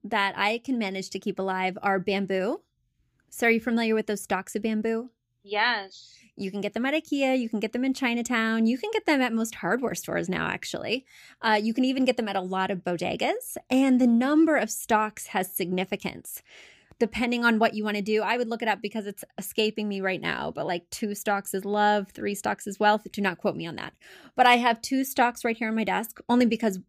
that I can manage to keep alive are bamboo. So, are you familiar with those stalks of bamboo? Yes. You can get them at IKEA. You can get them in Chinatown. You can get them at most hardware stores now, actually. Uh, you can even get them at a lot of bodegas. And the number of stocks has significance, depending on what you want to do. I would look it up because it's escaping me right now, but like two stocks is love, three stocks is wealth. Do not quote me on that. But I have two stocks right here on my desk, only because